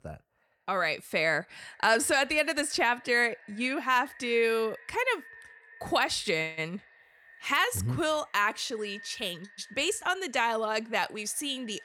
that. All right, fair. Um, so at the end of this chapter, you have to kind of question. Has mm-hmm. Quill actually changed based on the dialogue that we've seen? The